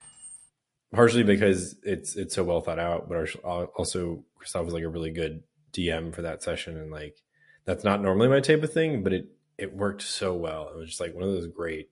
partially because it's it's so well thought out, but sh- also Christoph was like a really good DM for that session and like that's not normally my type of thing, but it it worked so well. It was just like one of those great